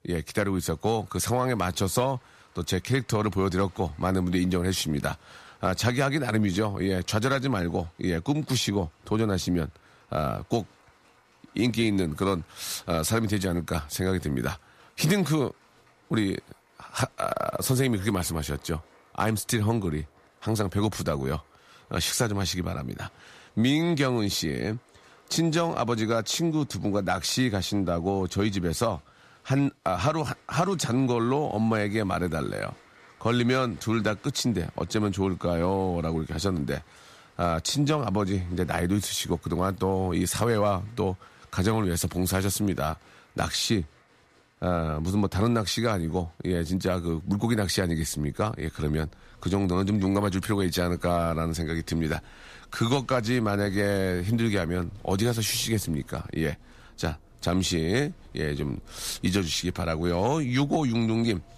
예 기다리고 있었고 그 상황에 맞춰서 또제 캐릭터를 보여드렸고 많은 분들이 인정을 해주십니다 아~ 자기 하기 나름이죠 예 좌절하지 말고 예 꿈꾸시고 도전하시면 아~ 꼭 인기 있는 그런 아~ 사람이 되지 않을까 생각이 듭니다 히딩크 우리 하, 아~ 선생님이 그렇게 말씀하셨죠? I'm still hungry. 항상 배고프다고요 식사 좀 하시기 바랍니다. 민경은 씨, 친정 아버지가 친구 두 분과 낚시 가신다고 저희 집에서 한, 하루, 하루 잔 걸로 엄마에게 말해달래요. 걸리면 둘다 끝인데 어쩌면 좋을까요? 라고 이렇게 하셨는데, 친정 아버지, 이제 나이도 있으시고 그동안 또이 사회와 또 가정을 위해서 봉사하셨습니다. 낚시. 아 무슨, 뭐, 다른 낚시가 아니고, 예, 진짜, 그, 물고기 낚시 아니겠습니까? 예, 그러면, 그 정도는 좀눈 감아줄 필요가 있지 않을까라는 생각이 듭니다. 그것까지 만약에 힘들게 하면, 어디 가서 쉬시겠습니까? 예. 자, 잠시, 예, 좀, 잊어주시기 바라고요 6566님,